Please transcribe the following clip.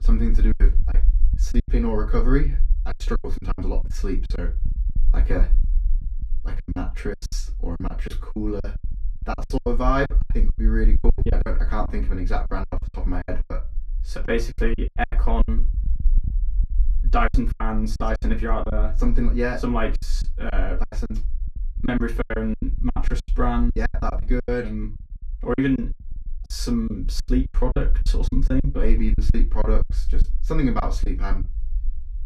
something to do with like sleeping or recovery i'd struggle sometimes a lot with sleep so like a like a mattress or a mattress cooler that sort of vibe I think would be really cool yeah. I don't I can't think of an exact brand off the top of my head but so basically aircon Dyson fans Dyson if you're out there something like yeah some like uh, Dyson memory phone mattress brand yeah that'd be good um, or even some sleep products or something but maybe even sleep products just something about sleep i